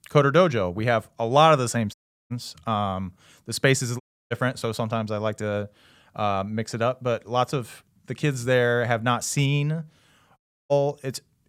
Coder Dojo. We have a lot of the same stations. Um, the space is a different, so sometimes I like to uh, mix it up, but lots of the kids there have not seen all. It's,